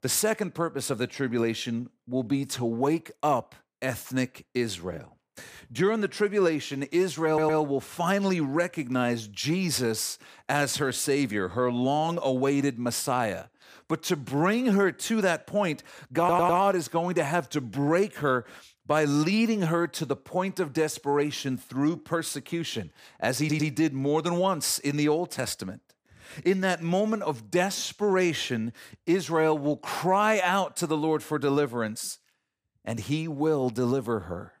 The second purpose of the tribulation will be to wake up ethnic Israel. During the tribulation, Israel will finally recognize Jesus as her savior, her long awaited Messiah. But to bring her to that point, God is going to have to break her by leading her to the point of desperation through persecution, as he did more than once in the Old Testament. In that moment of desperation, Israel will cry out to the Lord for deliverance, and he will deliver her.